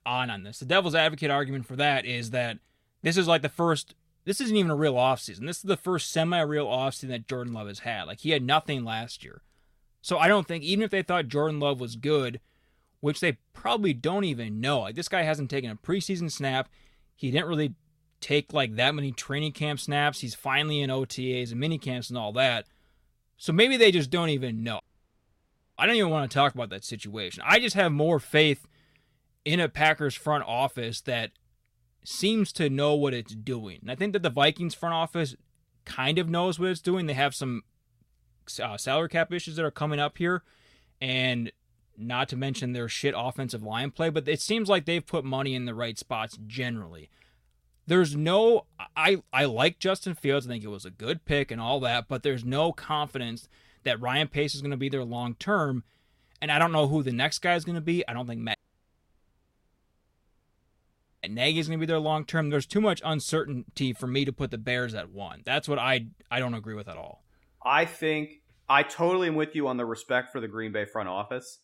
on on this the devil's advocate argument for that is that this is like the first this isn't even a real off season this is the first semi real off season that Jordan Love has had like he had nothing last year so i don't think even if they thought Jordan Love was good which they probably don't even know like this guy hasn't taken a preseason snap he didn't really take like that many training camp snaps he's finally in OTAs and mini camps and all that so maybe they just don't even know. I don't even want to talk about that situation. I just have more faith in a Packers front office that seems to know what it's doing. And I think that the Vikings front office kind of knows what it's doing. They have some uh, salary cap issues that are coming up here, and not to mention their shit offensive line play. But it seems like they've put money in the right spots generally. There's no, I I like Justin Fields. I think it was a good pick and all that. But there's no confidence that Ryan Pace is going to be there long term and I don't know who the next guy is going to be. I don't think Matt Nagy is going to be there long term. There's too much uncertainty for me to put the bears at one. That's what I I don't agree with at all. I think I totally am with you on the respect for the Green Bay front office.